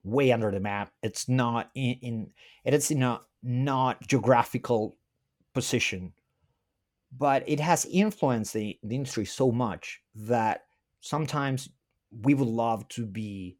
way under the map it's not in, in it's in a not geographical position but it has influenced the, the industry so much that sometimes we would love to be